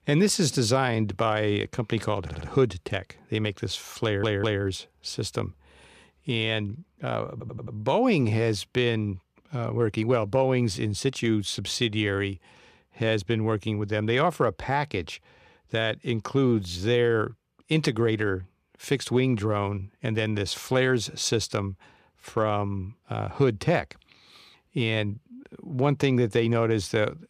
And this is designed by a company called Hood Tech. They make this flares system. And uh, Boeing has been. Uh, working well. boeing's in situ subsidiary has been working with them. they offer a package that includes their integrator, fixed-wing drone, and then this flares system from uh, hood tech. and one thing that they noticed, that,